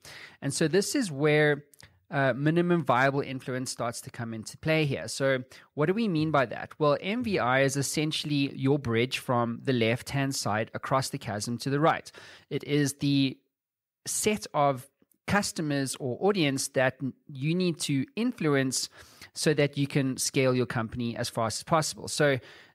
And so this is where. Uh, minimum viable influence starts to come into play here. So, what do we mean by that? Well, MVI is essentially your bridge from the left hand side across the chasm to the right. It is the set of customers or audience that you need to influence so that you can scale your company as fast as possible. So,